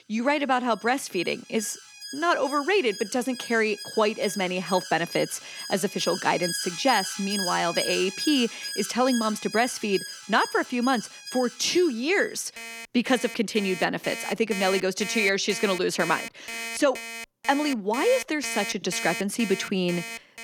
you write about how breastfeeding is not overrated, but doesn't carry quite as many health benefits as official guidance suggests. Meanwhile, the AAP is telling moms to breastfeed, not for a few months, for two years because of continued benefits. I think if Nellie goes to two years, she's going to lose her mind. So, Emily, why is there such a discrepancy between